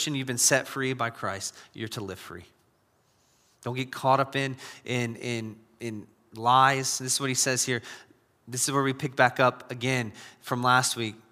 you've been set free by Christ. You're to live free. Don't get caught up in, in, in, in lies. This is what he says here. This is where we pick back up again from last week.